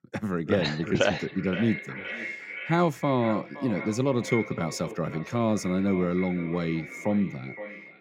ever again yeah, because right. you, do, you don't need them. How far, you know, there's a lot of talk about self driving cars, and I know we're a long way from that.